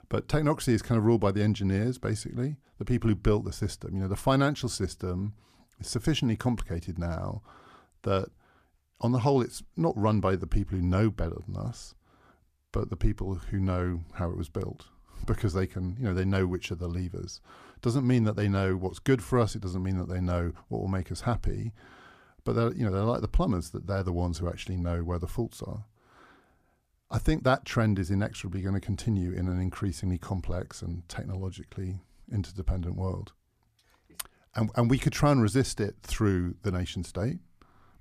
But technocracy is kind of ruled by the engineers, basically, the people who built the system. You know, the financial system is sufficiently complicated now that on the whole it's not run by the people who know better than us, but the people who know how it was built. Because they can, you know, they know which are the levers. Doesn't mean that they know what's good for us. It doesn't mean that they know what will make us happy. But you know, they're like the plumbers; that they're the ones who actually know where the faults are. I think that trend is inexorably going to continue in an increasingly complex and technologically interdependent world. And, and we could try and resist it through the nation state